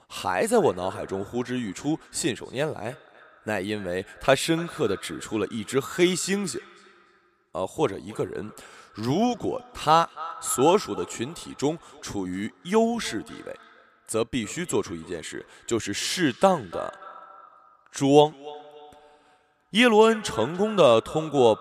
还在我脑海中呼之欲出、信手拈来，乃因为他深刻地指出了一只黑猩猩。或者一个人，如果他所属的群体中处于优势地位，则必须做出一件事，就是适当的装。耶罗恩成功的通过